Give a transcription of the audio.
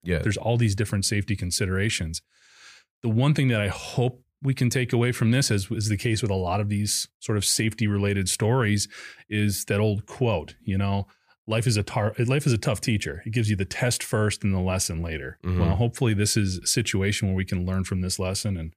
yeah there's all these different safety considerations the one thing that i hope we can take away from this, as is the case with a lot of these sort of safety-related stories, is that old quote, you know, life is a tar- life is a tough teacher. It gives you the test first and the lesson later. Mm-hmm. Well, hopefully, this is a situation where we can learn from this lesson and